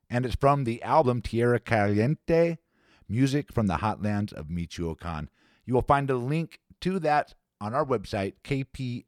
And it's from the album Tierra Caliente, music from the hotlands of Michoacan. You will find a link to that on our website,